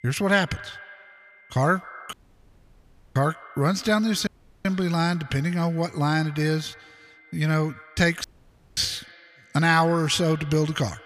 here's what happens car car runs down the assembly line depending on what line it is you know takes an hour or so to build a car